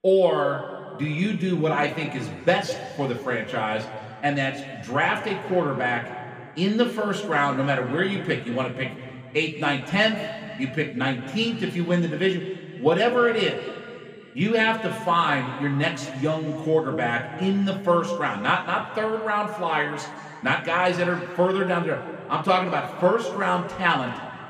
Or do you do what I think is best for the franchise? And that's draft a quarterback in the first round, no matter where you pick. You want to pick eighth, ninth, tenth. You pick 19th if you win the division. Whatever it is, you have to find your next young quarterback in the first round, not, not third round flyers, not guys that are further down the road. I'm talking about first round talent.